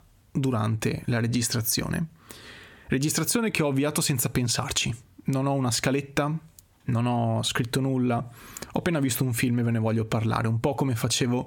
durante la registrazione. Registrazione che ho avviato senza pensarci, non ho una scaletta. Non ho scritto nulla, ho appena visto un film e ve ne voglio parlare, un po' come facevo